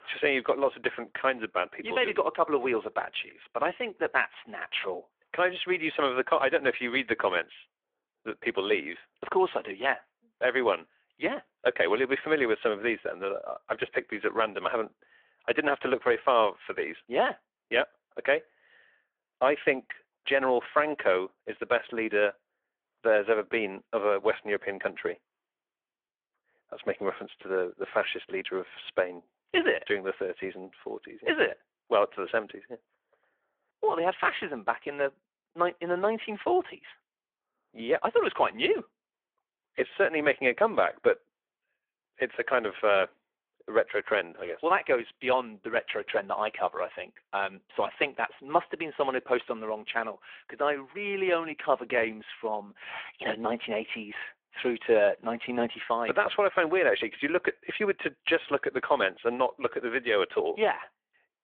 so saying you've got lots of different kinds of bad people. You maybe who... got a couple of wheels of bad cheese, but I think that that's natural. Can I just read you some of the? Co- I don't know if you read the comments that people leave. Of course I do. Yeah, everyone. Yeah. Okay. Well, you'll be familiar with some of these then. I've just picked these at random. I haven't. I didn't have to look very far for these. Yeah. Yeah. Okay. I think General Franco is the best leader there's ever been of a Western European country. That's making reference to the, the fascist leader of Spain. Is it during the 30s and 40s? Yeah. Is it well up to the 70s? Yeah. Well, they had fascism back in the ni- in the 1940s. Yeah, I thought it was quite new. It's certainly making a comeback, but it's a kind of uh, retro trend, I guess. Well, that goes beyond the retro trend that I cover. I think um, so. I think that must have been someone who posted on the wrong channel because I really only cover games from you know 1980s through to 1995 but that's what i find weird actually because you look at if you were to just look at the comments and not look at the video at all yeah